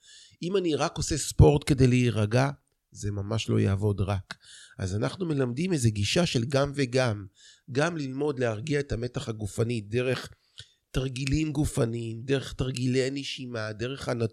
אם אני רק עושה ספורט כדי להירגע זה ממש לא יעבוד רק, אז אנחנו מלמדים איזה גישה של גם וגם גם ללמוד להרגיע את המתח הגופני דרך תרגילים גופניים, דרך תרגילי נשימה, דרך